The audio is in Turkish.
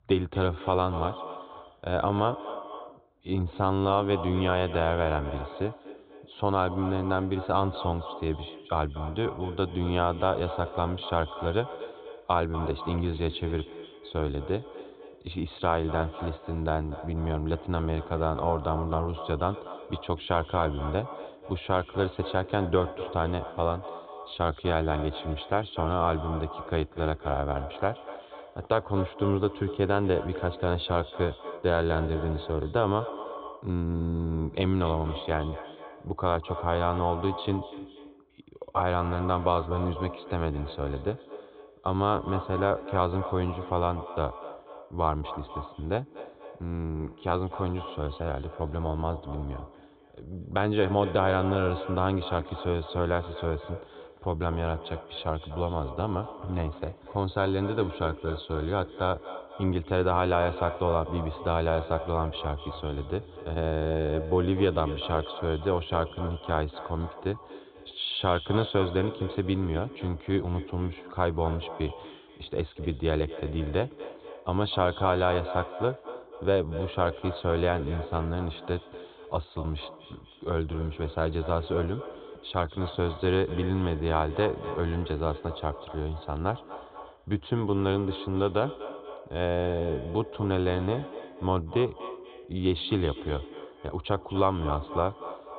deli tarafı falan var. Ama insanlığa ve dünyaya değer veren birisi. Son albümlerinden birisi Unsongs diye bir albümdü. Burada dünyada yasaklanmış şarkıları albümde işte İngilizce çevirip söyledi. İsrail'den, Filistin'den, bilmiyorum Latin Amerika'dan, oradan buradan Rusya'dan birçok şarkı albümde. Bu şarkıları seçerken 400 tane falan şarkı yerden geçirmişler. Sonra albümdeki kayıtlara karar vermişler. Hatta konuştuğumuzda Türkiye'den de birkaç tane şarkı değerlendirdiğini söyledi ama hmm, emin olamamış yani bu kadar çok hayran olduğu için hayranlarından bazılarını üzmek istemediğini söyledi. Ama mesela Kazım Koyuncu falan da varmış listesinde. Hmm, Kazım Koyuncu söylese herhalde problem olmazdı bilmiyorum. Bence modda hayranlar arasında hangi şarkı söylerse söylesin problem yaratacak bir şarkı bulamazdı ama neyse. Konserlerinde de bu şarkıları söylüyor. Hatta İngiltere'de hala yasaklı olan, BBC'de hala yasaklı olan bir şarkıyı söyledi. Ee, Bolivya'dan bir şarkı söyledi. O şarkının hikayesi komikti. Şarkının sözlerini kimse bilmiyor. Çünkü unutulmuş, kaybolmuş bir işte eski bir diyalekte, dilde. Ama şarkı hala yasaklı ve bu şarkıyı söyleyen insanların işte asılmış, öldürülmüş vesaire cezası ölüm. Şarkının sözleri bilinmediği halde ölüm cezasına çarptırılıyor insanlar. Bütün bunların dışında da e, bu tunelerini moddi yeşil yapıyor. Ya yani Uçak kullanmıyor asla.